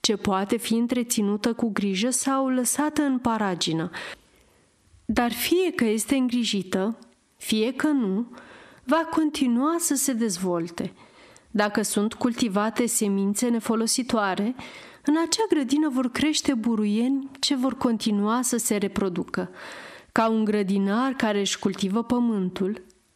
ce poate fi întreținută cu grijă sau lăsată în paragină dar fie că este îngrijită, fie că nu, va continua să se dezvolte. Dacă sunt cultivate semințe nefolositoare, în acea grădină vor crește buruieni ce vor continua să se reproducă. Ca un grădinar care își cultivă pământul,